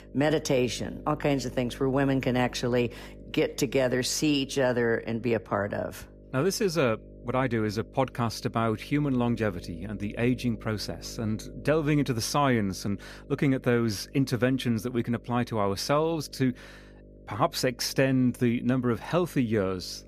meditation, all kinds of things where women can actually get together, see each other, and be a part of. Now, this is a what I do is a podcast about human longevity and the aging process and delving into the science and looking at those interventions that we can apply to ourselves to. Perhaps extend the number of healthy years